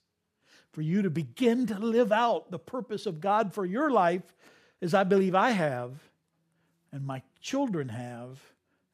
for you to begin to live out the purpose of God for your life, as I believe I have, and my children have,